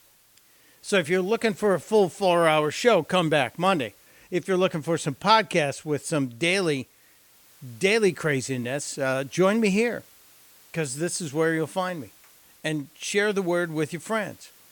So if you're looking for a full four hour show, come back Monday. If you're looking for some podcasts with some daily, daily craziness, uh, join me here because this is where you'll find me and share the word with your friends